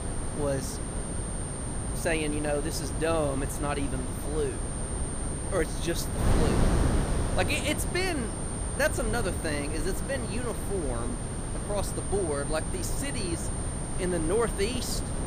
was saying, you know, this is dumb. it's not even the flu. or it's just the flu. like, it, it's been, that's another thing, is it's been uniform across the board, like these cities in the northeast.